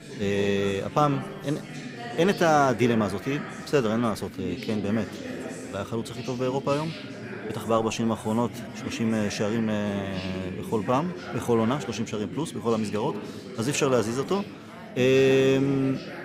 הפעם, אין את הדילמה הזאתי. בסדר, אין לעשות, כן, באמת. אולי החלוץ הכי טוב באירופה היום, בטח בארבע שנים האחרונות, 30 שערים אה, בכל פעם, בכל עונה, 30 שערים פלוס, בכל המסגרות, אז אי אפשר להזיז אותו. אה,